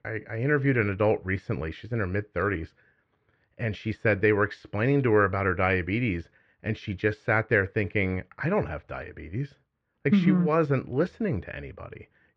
I I interviewed an adult recently. She's in her mid thirties, and she said they were explaining to her about her diabetes, and she just sat there thinking, "I don't have diabetes." like mm-hmm. she wasn't listening to anybody